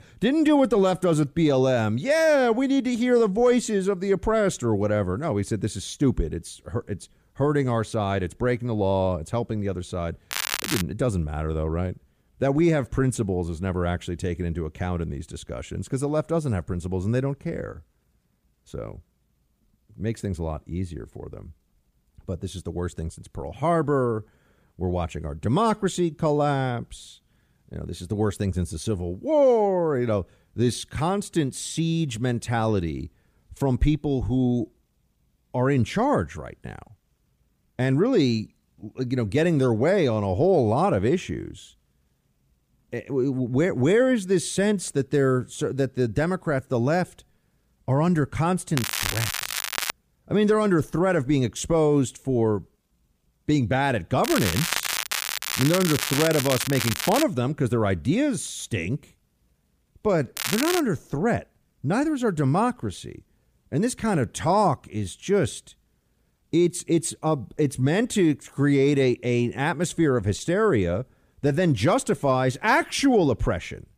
Didn't do what the left does with BLM. Yeah, we need to hear the voices of the oppressed or whatever. No, he said this is stupid. It's it's hurting our side. It's breaking the law. It's helping the other side. It didn't. It doesn't matter though, right? That we have principles is never actually taken into account in these discussions because the left doesn't have principles and they don't care. So makes things a lot easier for them. But this is the worst thing since Pearl Harbor. We're watching our democracy collapse. You know, this is the worst thing since the Civil War. You know, this constant siege mentality from people who are in charge right now. And really, you know, getting their way on a whole lot of issues. Where, where is this sense that, they're, that the Democrats, the left, are under constant threat? I mean they're under threat of being exposed for being bad at governance. I mean they're under threat of us making fun of them because their ideas stink. But they're not under threat. Neither is our democracy. And this kind of talk is just it's it's a, it's meant to create a an atmosphere of hysteria that then justifies actual oppression.